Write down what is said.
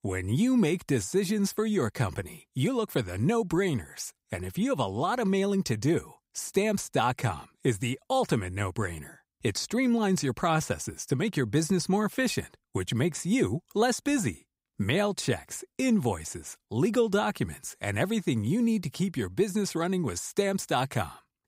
When you make decisions for your company, you look for the no-brainer's. And if you have a lot of mailing to do, stamps.com is the ultimate no-brainer. It streamlines your processes to make your business more efficient, which makes you less busy. Mail checks, invoices, legal documents, and everything you need to keep your business running with Stamps.com.